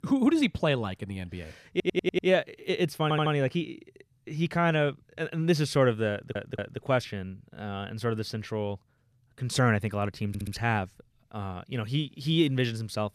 Who does he play like in the NBA? Yeah, it's funny. Like, he he kind of, and this is sort of the, the question uh, and sort of the central concern I think a lot of teams have, uh, you know, he he envisions himself